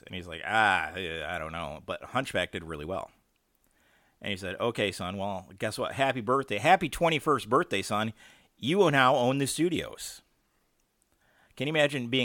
and he's like, "Ah I don't know, but Hunchback did really well and he said, "Okay, son, well guess what Happy birthday happy 21st birthday son. you will now own the studios. Can you imagine